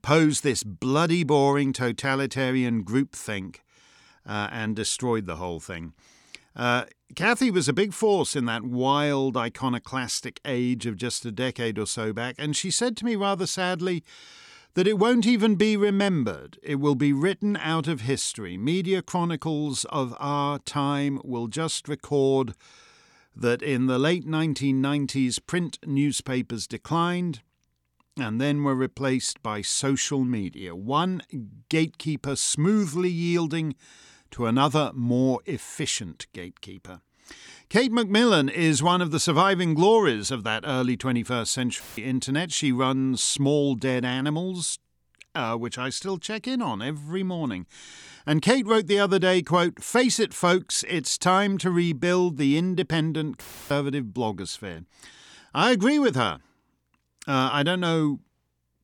this bloody boring totalitarian groupthink uh, and destroyed the whole thing. Cathy uh, was a big force in that wild iconoclastic age of just a decade or so back, and she said to me rather sadly that it won't even be remembered. It will be written out of history. Media chronicles of our time will just record that in the late 1990s print newspapers declined and then were replaced by social media one gatekeeper smoothly yielding to another more efficient gatekeeper kate mcmillan is one of the surviving glories of that early 21st century internet she runs small dead animals uh, which I still check in on every morning. And Kate wrote the other day, quote, Face it, folks, it's time to rebuild the independent conservative blogosphere. I agree with her. Uh, I don't know